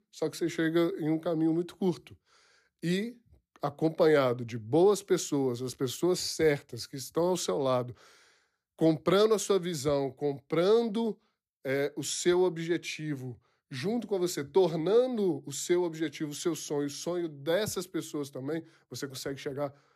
só que você chega em um caminho muito curto. E. Acompanhado de boas pessoas, as pessoas certas que estão ao seu lado, comprando a sua visão, comprando é, o seu objetivo, junto com você, tornando o seu objetivo, o seu sonho, o sonho dessas pessoas também, você consegue chegar